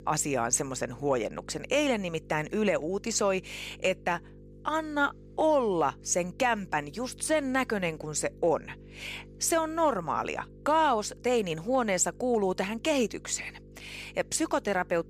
asiaan semmoisen huojennuksen. Eilen nimittäin Yle uutisoi, että anna olla sen kämpän just sen näköinen kuin se on. Se on normaalia. Kaos teinin huoneessa kuuluu tähän kehitykseen. Ja